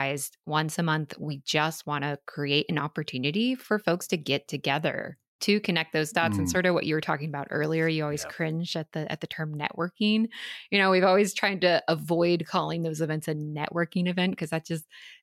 once a month, we just want to create an opportunity for folks to get together. To connect those dots mm. and sort of what you were talking about earlier, you always yeah. cringe at the at the term networking. You know, we've always tried to avoid calling those events a networking event because that just